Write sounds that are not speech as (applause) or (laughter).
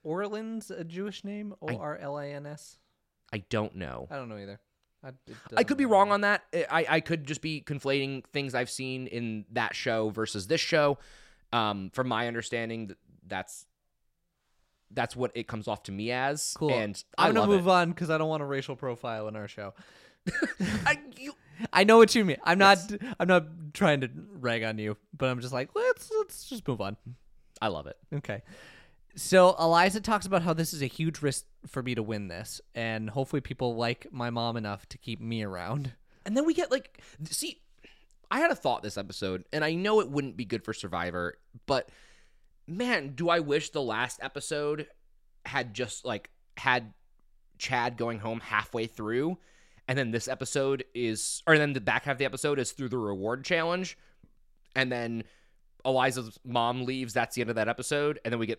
orleans a jewish name or r-l-i-n-s I, I don't know i don't know either i, I could know. be wrong on that I, I could just be conflating things i've seen in that show versus this show um, from my understanding that's that's what it comes off to me as cool and I i'm love gonna it. move on because i don't want a racial profile in our show (laughs) (laughs) I, you, I know what you mean i'm yes. not I'm not trying to rag on you but i'm just like let's, let's just move on i love it okay so, Eliza talks about how this is a huge risk for me to win this. And hopefully, people like my mom enough to keep me around. And then we get like, see, I had a thought this episode, and I know it wouldn't be good for Survivor, but man, do I wish the last episode had just like had Chad going home halfway through. And then this episode is, or then the back half of the episode is through the reward challenge. And then Eliza's mom leaves. That's the end of that episode. And then we get.